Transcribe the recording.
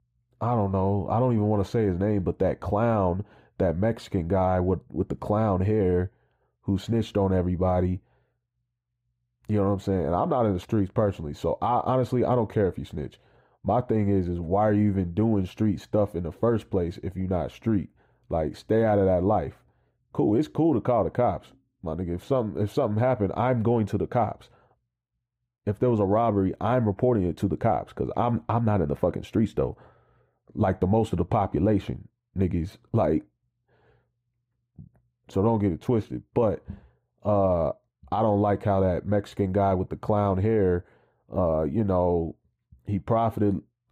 I don't know. I don't even want to say his name, but that clown, that Mexican guy with, with the clown hair who snitched on everybody. You know what I'm saying? And I'm not in the streets personally, so I honestly I don't care if you snitch. My thing is is why are you even doing street stuff in the first place if you're not street? Like stay out of that life. Cool, it's cool to call the cops, my nigga. If something if something happened, I'm going to the cops. If there was a robbery, I'm reporting it to the cops, because I'm I'm not in the fucking streets though. Like the most of the population, niggas. Like, so don't get it twisted. But, uh, I don't like how that Mexican guy with the clown hair, uh, you know, he profited